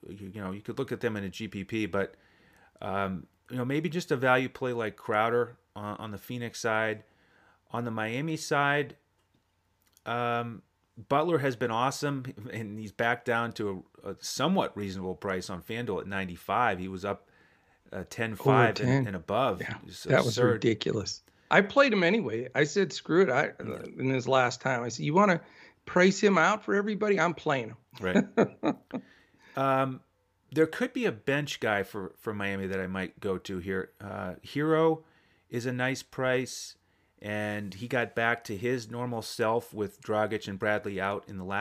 you know, you could look at them in a GPP, but, um, you know, maybe just a value play like Crowder on on the Phoenix side. On the Miami side, um, Butler has been awesome. And he's back down to a a somewhat reasonable price on FanDuel at 95. He was up uh, 10.5 and and above. That was ridiculous. I played him anyway. I said, screw it. uh, In his last time, I said, you want to price him out for everybody I'm playing him right um there could be a bench guy for for Miami that I might go to here uh Hero is a nice price and he got back to his normal self with Dragic and Bradley out in the